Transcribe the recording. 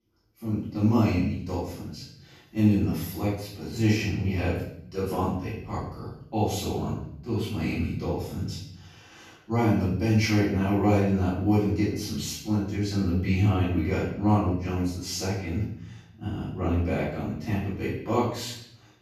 from the Miami Dolphins. And in the flex position. We have Devante Parker. Also on those Miami Dolphins. Riding the bench right now. Riding that wood. And getting some splinters in the behind. We got Ronald Jones the second. Uh, running back on the Tampa Bay Bucks.